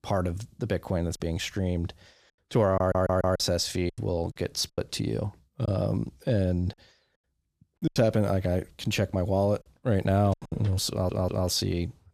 part of the Bitcoin that's being streamed to our RSS feed will get split to you. Um, and this happened, like I can check my wallet right now. And I'll see